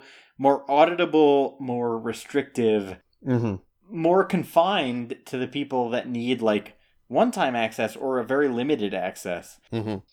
more auditable, more restrictive, mm-hmm. more confined to the people that need like one-time access or a very limited access. Mm-hmm.